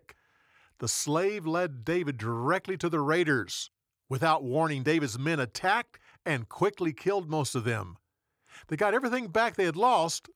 The slave led David directly to the raiders. Without warning, David's men attacked and quickly killed most of them. They got everything back they had lost,